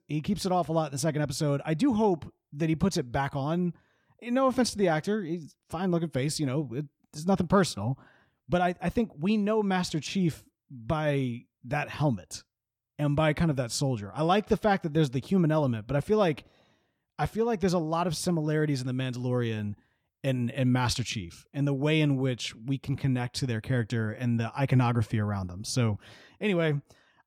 he keeps it off a lot in the second episode. I do hope that he puts it back on. And no offense to the actor; he's fine-looking face, you know. It, it's nothing personal, but I, I think we know Master Chief by that helmet. And by kind of that soldier, I like the fact that there's the human element, but I feel like I feel like there's a lot of similarities in the Mandalorian and and Master Chief and the way in which we can connect to their character and the iconography around them. So, anyway,